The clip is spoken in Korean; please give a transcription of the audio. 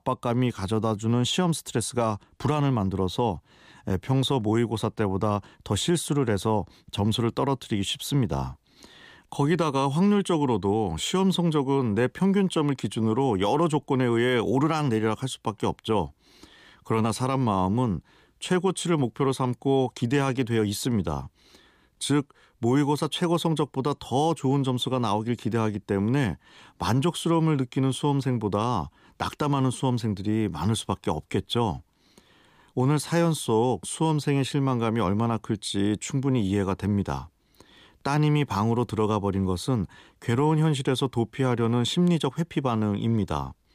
가져다주는 시험 스트레스가 불안을 만들어서 평소 모의고사 때보다 더 실수를 해서 점수를 떨어뜨리기 쉽습니다. 거기다가 확률적으로도 시험 성적은 내 평균점을 기준으로 여러 조건에 의해 오르락내리락할 수밖에 없죠. 그러나 사람 마음은 최고치를 목표로 삼고 기대하게 되어 있습니다. 즉, 모의고사 최고 성적보다 더 좋은 점수가 나오길 기대하기 때문에 만족스러움을 느끼는 수험생보다 낙담하는 수험생들이 많을 수밖에 없겠죠. 오늘 사연 속 수험생의 실망감이 얼마나 클지 충분히 이해가 됩니다. 따님이 방으로 들어가 버린 것은 괴로운 현실에서 도피하려는 심리적 회피 반응입니다.